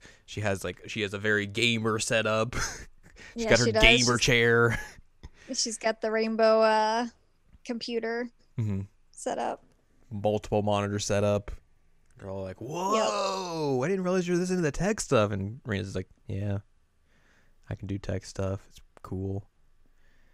She has like she has a very gamer setup. she's yeah, got she her does. gamer she's chair. She's got the rainbow uh computer mm-hmm. set up." Multiple monitor setup. They're all like, "Whoa! Yep. I didn't realize you were this into the tech stuff." And Rena's like, "Yeah, I can do tech stuff. It's cool."